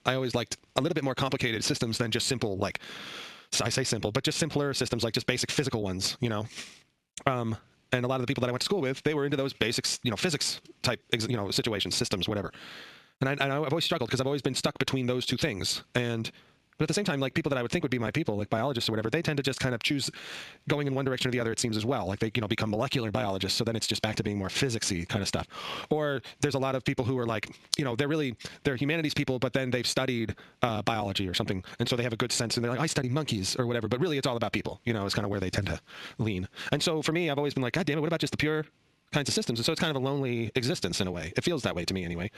I always liked a little bit more complicated systems than just simple, like so I say simple, but just simpler systems like just basic physical ones, you know. Um and a lot of the people that i went to school with they were into those basics you know physics type you know situations systems whatever and i and i've always struggled because i've always been stuck between those two things and but at the same time like people that i would think would be my people like biologists or whatever they tend to just kind of choose going in one direction or the other, it seems as well. Like they you know become molecular biologists, so then it's just back to being more physicsy kind of stuff. Or there's a lot of people who are like, you know they're really they're humanities people, but then they've studied uh, biology or something. and so they have a good sense and they're like, I study monkeys or whatever, but really it's all about people, you know it's kind of where they tend to lean and so for me i've always been like god damn it what about just the pure kinds of systems and so it's kind of a lonely existence in a way it feels that way to me anyway